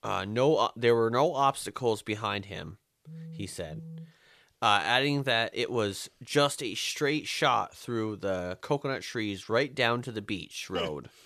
uh, no uh, there were no obstacles behind him. he said uh, adding that it was just a straight shot through the coconut trees right down to the beach road.